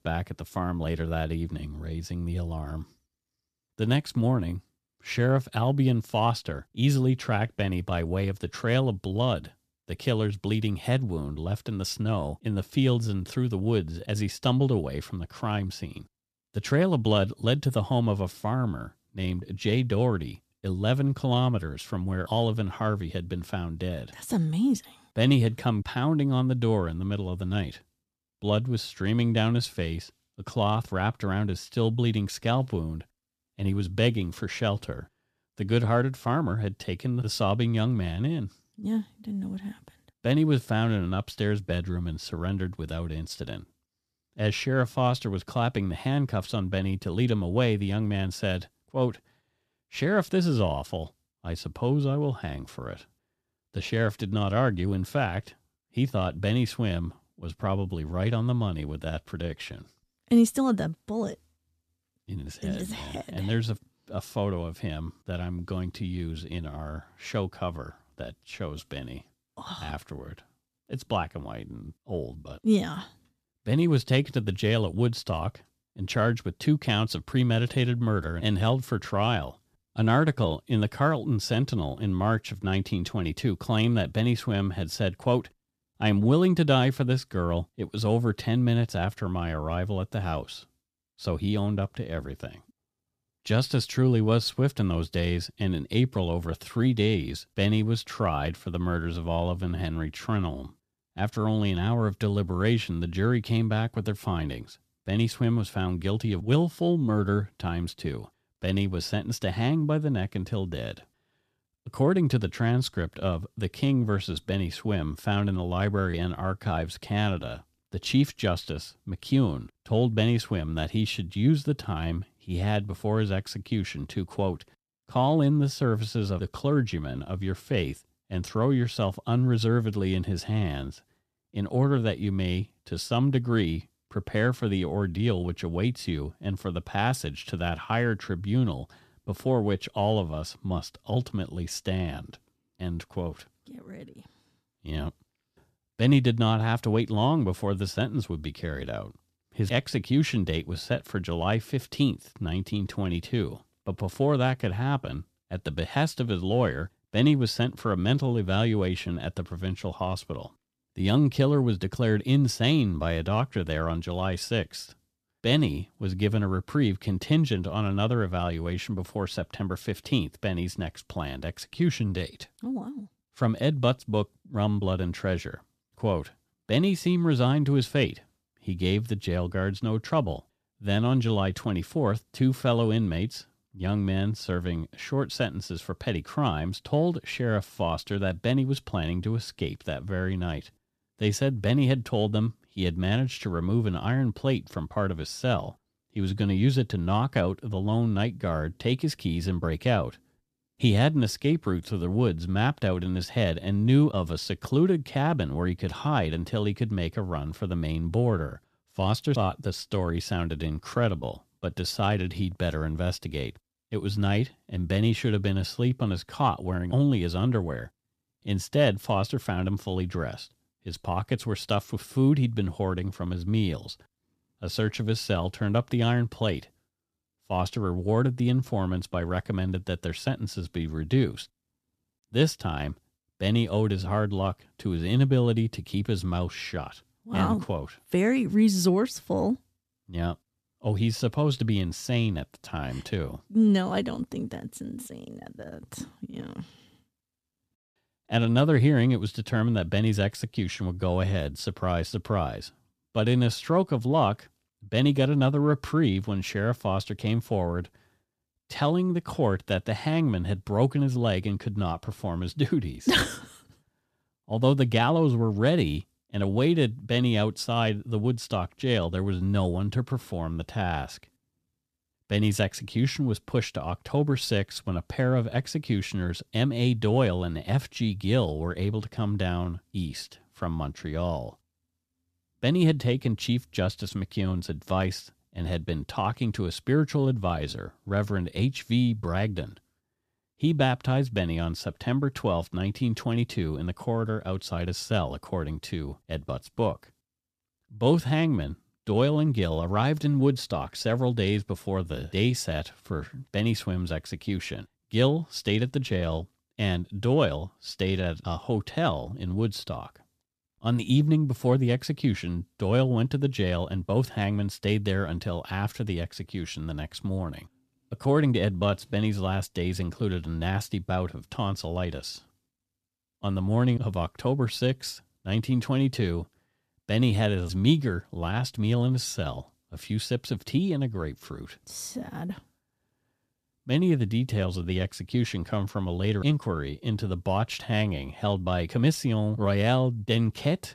back at the farm later that evening, raising the alarm. The next morning, Sheriff Albion Foster easily tracked Benny by way of the trail of blood, the killer's bleeding head wound left in the snow in the fields and through the woods as he stumbled away from the crime scene. The trail of blood led to the home of a farmer. Named Jay Doherty, eleven kilometers from where Olive and Harvey had been found dead. That's amazing. Benny had come pounding on the door in the middle of the night. Blood was streaming down his face. A cloth wrapped around his still bleeding scalp wound, and he was begging for shelter. The good-hearted farmer had taken the sobbing young man in. Yeah, he didn't know what happened. Benny was found in an upstairs bedroom and surrendered without incident. As Sheriff Foster was clapping the handcuffs on Benny to lead him away, the young man said. Quote, Sheriff, this is awful. I suppose I will hang for it. The sheriff did not argue. In fact, he thought Benny Swim was probably right on the money with that prediction. And he still had that bullet in his head. In his head. And there's a, a photo of him that I'm going to use in our show cover that shows Benny oh. afterward. It's black and white and old, but. Yeah. Benny was taken to the jail at Woodstock and charged with two counts of premeditated murder and held for trial an article in the carlton sentinel in march of nineteen twenty two claimed that benny swim had said quote, i am willing to die for this girl it was over ten minutes after my arrival at the house. so he owned up to everything justice truly was swift in those days and in april over three days benny was tried for the murders of olive and henry trenholm after only an hour of deliberation the jury came back with their findings. Benny Swim was found guilty of willful murder times 2. Benny was sentenced to hang by the neck until dead. According to the transcript of The King versus Benny Swim found in the Library and Archives Canada, the chief justice McCune, told Benny Swim that he should use the time he had before his execution to quote, "call in the services of the clergyman of your faith and throw yourself unreservedly in his hands in order that you may to some degree Prepare for the ordeal which awaits you and for the passage to that higher tribunal before which all of us must ultimately stand. End quote. Get ready. Yeah. Benny did not have to wait long before the sentence would be carried out. His execution date was set for July 15, 1922. But before that could happen, at the behest of his lawyer, Benny was sent for a mental evaluation at the provincial hospital. The young killer was declared insane by a doctor there on July 6th. Benny was given a reprieve contingent on another evaluation before September 15th, Benny's next planned execution date. Oh, wow. From Ed Butt's book, Rum, Blood, and Treasure quote, Benny seemed resigned to his fate. He gave the jail guards no trouble. Then on July 24th, two fellow inmates, young men serving short sentences for petty crimes, told Sheriff Foster that Benny was planning to escape that very night. They said Benny had told them he had managed to remove an iron plate from part of his cell. He was going to use it to knock out the lone night guard, take his keys and break out. He had an escape route through the woods mapped out in his head and knew of a secluded cabin where he could hide until he could make a run for the main border. Foster thought the story sounded incredible but decided he'd better investigate. It was night and Benny should have been asleep on his cot wearing only his underwear. Instead, Foster found him fully dressed. His pockets were stuffed with food he'd been hoarding from his meals. A search of his cell turned up the iron plate. Foster rewarded the informants by recommending that their sentences be reduced. This time, Benny owed his hard luck to his inability to keep his mouth shut. Wow. End quote. Very resourceful. Yeah. Oh, he's supposed to be insane at the time, too. No, I don't think that's insane at that. Yeah. At another hearing, it was determined that Benny's execution would go ahead, surprise, surprise. But in a stroke of luck, Benny got another reprieve when Sheriff Foster came forward telling the court that the hangman had broken his leg and could not perform his duties. Although the gallows were ready and awaited Benny outside the Woodstock jail, there was no one to perform the task. Benny's execution was pushed to October 6 when a pair of executioners M.A. Doyle and F.G. Gill were able to come down east from Montreal. Benny had taken Chief Justice McKeown's advice and had been talking to a spiritual advisor, Reverend H.V. Bragdon. He baptized Benny on September 12, 1922 in the corridor outside his cell, according to Ed Butt's book. Both hangmen, Doyle and Gill arrived in Woodstock several days before the day set for Benny Swim's execution. Gill stayed at the jail and Doyle stayed at a hotel in Woodstock. On the evening before the execution, Doyle went to the jail and both hangmen stayed there until after the execution the next morning. According to Ed Butts, Benny's last days included a nasty bout of tonsillitis. On the morning of October 6, 1922, then he had his meager last meal in his cell, a few sips of tea and a grapefruit. Sad. Many of the details of the execution come from a later inquiry into the botched hanging held by Commission Royale d'Enquête